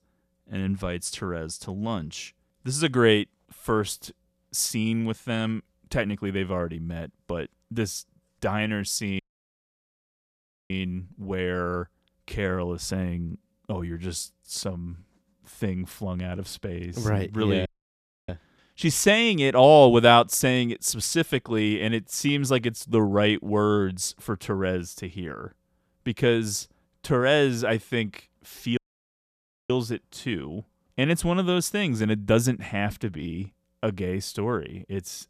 and invites therese to lunch this is a great first scene with them technically they've already met but this diner scene where carol is saying oh you're just some thing flung out of space right really yeah. She's saying it all without saying it specifically, and it seems like it's the right words for Therese to hear because Therese, I think, feels it too. And it's one of those things, and it doesn't have to be a gay story, it's